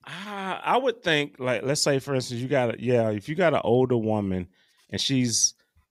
i would think like let's say for instance you got a yeah if you got an older woman and she's